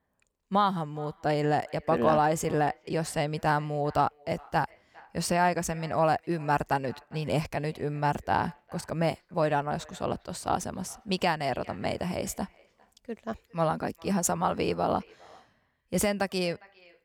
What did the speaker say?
maahanmuuttajille ja pakolaisille, Kyllä. jos ei mitään muuta, että jos ei aikaisemmin ole ymmärtänyt, niin ehkä nyt ymmärtää, koska me voidaan joskus olla tuossa asemassa. Mikään ei erota meitä heistä. Kyllä. Me ollaan kaikki ihan samalla viivalla ja sen takia